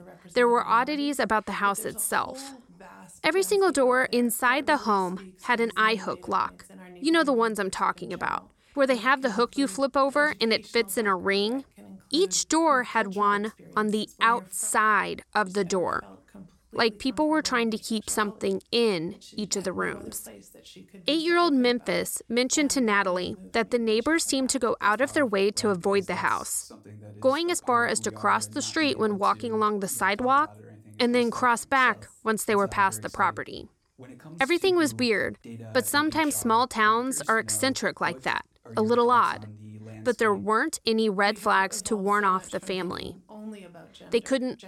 there were oddities about the house itself. Every single door inside the home had an eye hook lock. You know the ones I'm talking about, where they have the hook you flip over and it fits in a ring. Each door had one on the outside of the door, like people were trying to keep something in each of the rooms. 8-year-old Memphis mentioned to Natalie that the neighbors seemed to go out of their way to avoid the house, going as far as to cross the street when walking along the sidewalk and then cross back once they were past the property. Everything was weird, but sometimes small towns are eccentric like that. A little odd, but there weren't any red flags to warn off the family. They couldn't